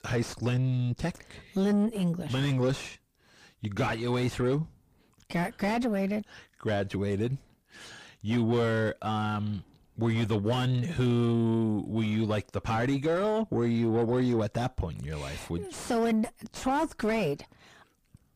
high school in Tech? Lynn English. Lynn English. You got your way through. Got graduated. Graduated. You were, um, were you the one who, were you like the party girl? Were you, what were you at that point in your life? Would so in 12th grade,